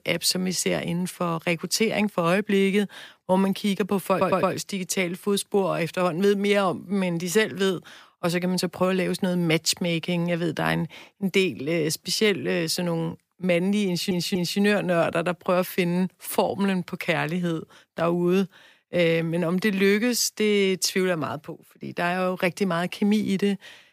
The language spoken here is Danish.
apps, som vi ser inden for rekruttering for øjeblikket, hvor man kigger på folks digitale fodspor og efterhånden ved mere om, men de selv ved. Og så kan man så prøve at lave sådan noget matchmaking. Jeg ved, der er en, en del øh, specielle øh, sådan nogle mandlige ingeniørnørder, der prøver at finde formlen på kærlighed derude. Men om det lykkes, det tvivler jeg meget på, fordi der er jo rigtig meget kemi i det.